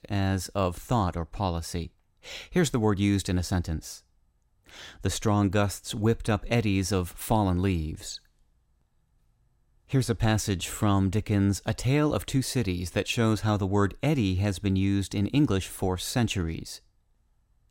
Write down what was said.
as of thought or policy. Here's the word used in a sentence The strong gusts whipped up eddies of fallen leaves. Here's a passage from Dickens' A Tale of Two Cities that shows how the word eddy has been used in English for centuries.